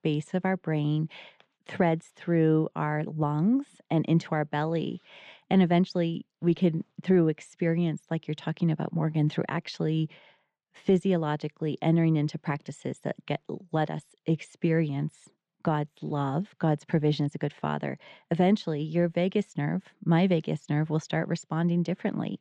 base of our brain threads through our lungs and into our belly and eventually we can through experience like you're talking about Morgan through actually physiologically entering into practices that get let us experience God's love, God's provision as a good father. Eventually, your vagus nerve, my vagus nerve, will start responding differently.